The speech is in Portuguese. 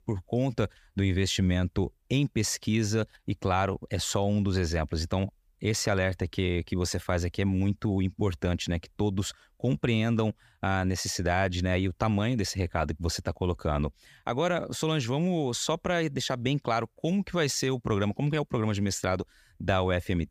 por conta do investimento em pesquisa e, claro, é só um dos exemplos. Então, esse alerta que, que você faz aqui é muito importante, né? Que todos compreendam a necessidade, né? E o tamanho desse recado que você está colocando. Agora, Solange, vamos só para deixar bem claro como que vai ser o programa, como que é o programa de mestrado da